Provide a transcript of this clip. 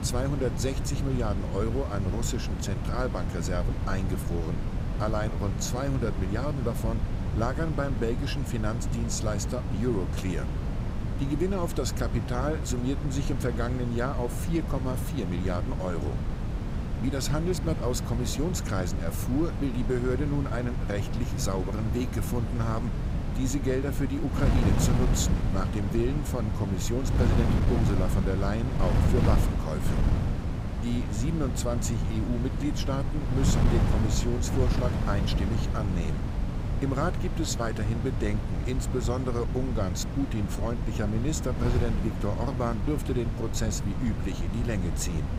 260 Milliarden Euro an russischen Zentralbankreserven eingefroren. Allein rund 200 Milliarden davon lagern beim belgischen Finanzdienstleister Euroclear. Die Gewinne auf das Kapital summierten sich im vergangenen Jahr auf 4,4 Milliarden Euro. Wie das Handelsblatt aus Kommissionskreisen erfuhr, will die Behörde nun einen rechtlich sauberen Weg gefunden haben diese Gelder für die Ukraine zu nutzen, nach dem Willen von Kommissionspräsidentin Ursula von der Leyen auch für Waffenkäufe. Die 27 EU-Mitgliedstaaten müssten den Kommissionsvorschlag einstimmig annehmen. Im Rat gibt es weiterhin Bedenken, insbesondere Ungarns Putin-freundlicher Ministerpräsident Viktor Orban dürfte den Prozess wie üblich in die Länge ziehen.